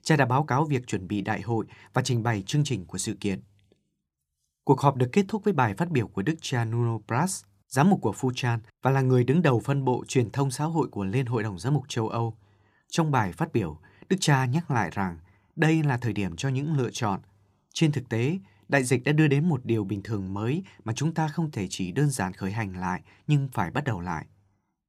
Cha đã báo cáo việc chuẩn bị đại hội và trình bày chương trình của sự kiện. Cuộc họp được kết thúc với bài phát biểu của Đức cha Nuno Pras, giám mục của Fuchan và là người đứng đầu phân bộ truyền thông xã hội của Liên Hội đồng Giám mục Châu Âu. Trong bài phát biểu, Đức cha nhắc lại rằng đây là thời điểm cho những lựa chọn. Trên thực tế, đại dịch đã đưa đến một điều bình thường mới mà chúng ta không thể chỉ đơn giản khởi hành lại nhưng phải bắt đầu lại.